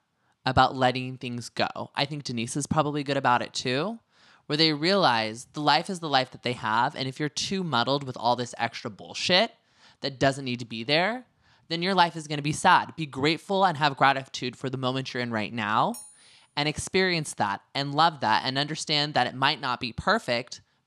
about letting things go. I think Denise is probably good about it too, where they realize the life is the life that they have. And if you're too muddled with all this extra bullshit that doesn't need to be there, then your life is gonna be sad. Be grateful and have gratitude for the moment you're in right now and experience that and love that and understand that it might not be perfect,